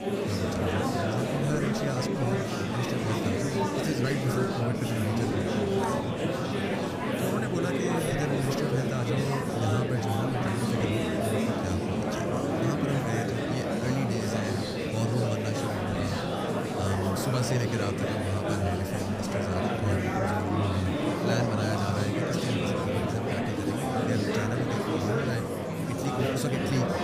وہ چل رہا تھالتھ آ جاؤ از رائٹ بفور کووڈ کا جو میجر لاک ڈاؤن وغیرہ ہوا تو انہوں نے بولا کہ ادھر منسٹری آف ہیلتھ آ جاؤ یہاں پر جو ہے نا وہ ٹرائن ٹو فگر آؤٹ کہ کووڈ کا کیا ہونا چاہیے اور وہاں پر ہم گئے تو یہ ارلی ڈیز ہیں وار روم بننا شروع ہوا صبح سے لے کے رات تک ہم وہاں پر ہیں ڈفرینٹ منسٹرز آ رہے ہیں میٹنگز ہو رہی ہیں پلان بنایا جا رہا ہے کہ کس طریقے سے کووڈ سے ہم ٹیکل کریں گے کیونکہ ہم نے چائنا کو دیکھ لیا یہ ہو رہا ہے اٹلی کو اس وقت اٹلی